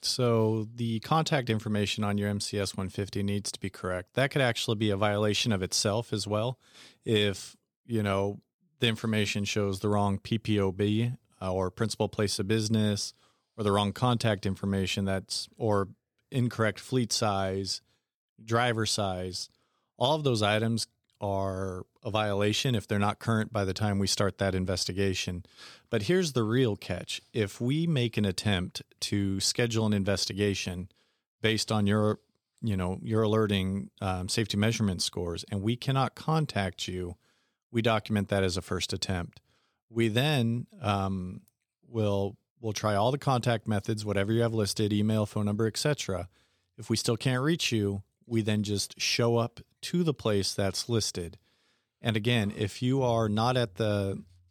So, the contact information on your MCS 150 needs to be correct. That could actually be a violation of itself as well if, you know, the information shows the wrong PPOB uh, or principal place of business. Or the wrong contact information. That's or incorrect fleet size, driver size. All of those items are a violation if they're not current by the time we start that investigation. But here's the real catch: if we make an attempt to schedule an investigation based on your, you know, your alerting um, safety measurement scores, and we cannot contact you, we document that as a first attempt. We then um, will. We'll try all the contact methods, whatever you have listed—email, phone number, etc. If we still can't reach you, we then just show up to the place that's listed. And again, if you are not at the